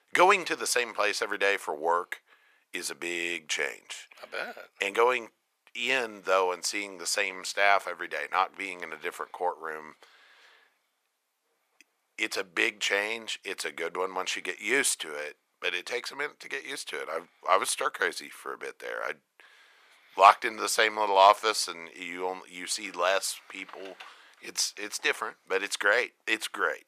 going to the same place every day for work is a big change. I bet. And going in though and seeing the same staff every day, not being in a different courtroom, it's a big change. It's a good one once you get used to it, but it takes a minute to get used to it. I I was stir crazy for a bit there. I locked into the same little office, and you only, you see less people. It's, it's different, but it's great. It's great.